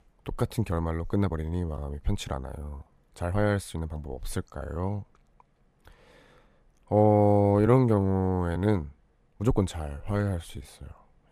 똑같은 결말로 끝나버리니 마음이 편치 않아요. 잘 화해할 수 있는 방법 없을까요? 어, 이런 경우에는 무조건 잘 화해할 수 있어요.